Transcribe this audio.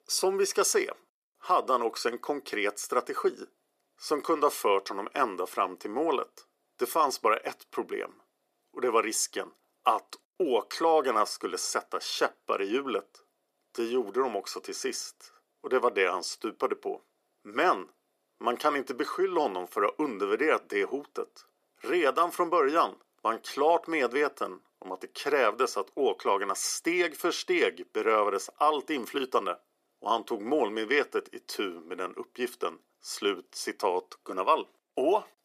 Som vi ska se hade han också en konkret strategi som kunde ha fört honom ända fram till målet. Det fanns bara ett problem och det var risken att Åklagarna skulle sätta käppar i hjulet. Det gjorde de också till sist. Och det var det han stupade på. Men! Man kan inte beskylla honom för att ha undervärderat det hotet. Redan från början var han klart medveten om att det krävdes att åklagarna steg för steg berövades allt inflytande. Och han tog målmedvetet tur med den uppgiften. Slut citat Gunnar Wall. Och